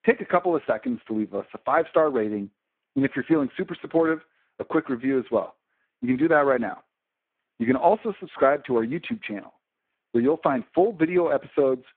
take a couple of seconds to leave us a five star rating. And if you're feeling super supportive, a quick review as well. You can do that right now. You can also subscribe to our YouTube channel, where you'll find full video episodes,